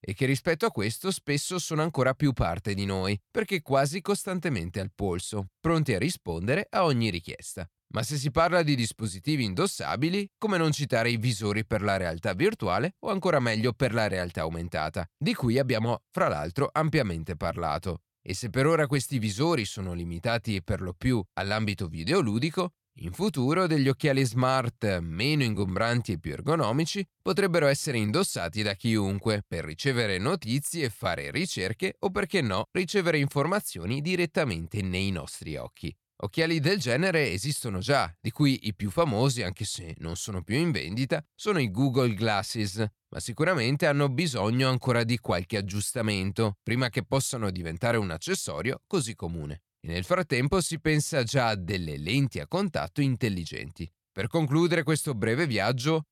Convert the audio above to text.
e che rispetto a questo spesso sono ancora più parte di noi, perché quasi costantemente al polso, pronti a rispondere a ogni richiesta. Ma se si parla di dispositivi indossabili, come non citare i visori per la realtà virtuale o ancora meglio per la realtà aumentata, di cui abbiamo fra l'altro ampiamente parlato. E se per ora questi visori sono limitati per lo più all'ambito videoludico, in futuro degli occhiali smart meno ingombranti e più ergonomici potrebbero essere indossati da chiunque per ricevere notizie e fare ricerche o perché no ricevere informazioni direttamente nei nostri occhi. Occhiali del genere esistono già, di cui i più famosi anche se non sono più in vendita, sono i Google Glasses. Ma sicuramente hanno bisogno ancora di qualche aggiustamento, prima che possano diventare un accessorio così comune. E nel frattempo si pensa già a delle lenti a contatto intelligenti. Per concludere questo breve viaggio,